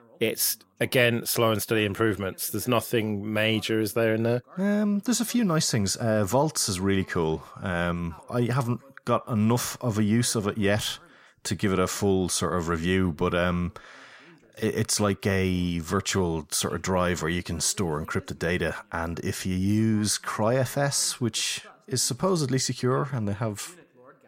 It's again slow and steady improvements. There's nothing major, is there in there? Um, there's a few nice things. Uh, Vaults is really cool. Um, I haven't got enough of a use of it yet to give it a full sort of review, but. Um, it's like a virtual sort of drive where you can store encrypted data and if you use cryfs which is supposedly secure and they have